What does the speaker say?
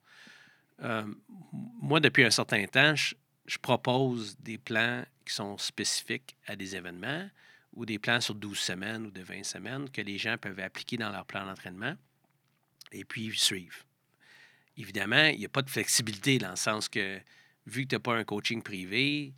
Euh, moi, depuis un certain temps, je, je propose des plans qui sont spécifiques à des événements ou des plans sur 12 semaines ou de 20 semaines que les gens peuvent appliquer dans leur plan d'entraînement et puis suivre. Évidemment, il n'y a pas de flexibilité dans le sens que vu que tu n'as pas un coaching privé,